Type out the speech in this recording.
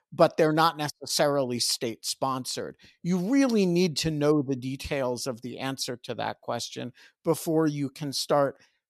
but they're not necessarily state sponsored? You really need to know the details of the answer to that question before you can start